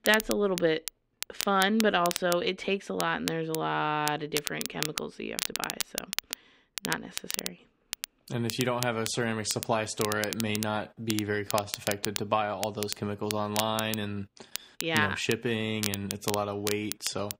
that's a little bit fun, but also it takes a lot and there's a lot of different chemicals that you have to buy, so not necessary. And if you don't have a ceramic supply store, it may not be very cost effective to buy all those chemicals online and, yeah. you know, shipping and it's a lot of weight. So,